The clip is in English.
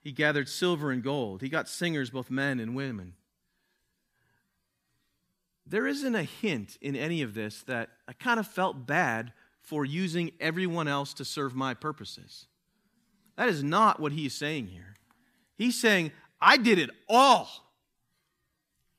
He gathered silver and gold. He got singers, both men and women. There isn't a hint in any of this that I kind of felt bad for using everyone else to serve my purposes. That is not what he is saying here. He's saying, I did it all.